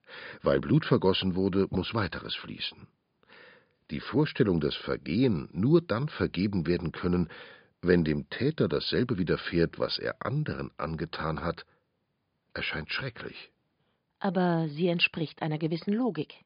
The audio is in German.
Weil Blut vergossen wurde, muss weiteres fließen. Die Vorstellung, dass Vergehen nur dann vergeben werden können, wenn dem Täter dasselbe widerfährt, was er anderen angetan hat, erscheint schrecklich. Aber sie entspricht einer gewissen Logik.